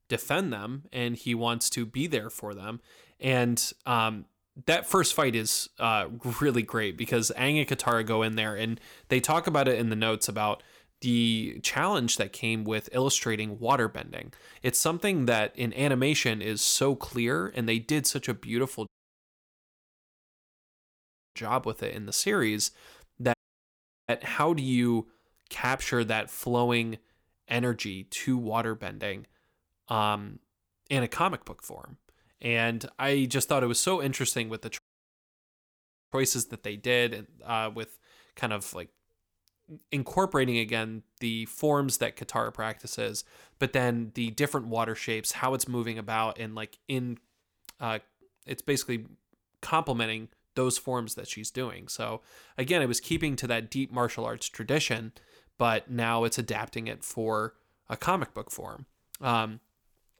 Defend them, and he wants to be there for them. And um, that first fight is uh, really great because Aang and Katara go in there, and they talk about it in the notes about the challenge that came with illustrating water bending. It's something that in animation is so clear, and they did such a beautiful job with it in the series. That how do you capture that flowing energy to water bending um, in a comic book form? And I just thought it was so interesting with the choices that they did, and, uh, with kind of like incorporating again the forms that Katara practices, but then the different water shapes, how it's moving about, and like in uh, it's basically complementing those forms that she's doing. So again, it was keeping to that deep martial arts tradition, but now it's adapting it for a comic book form. Um,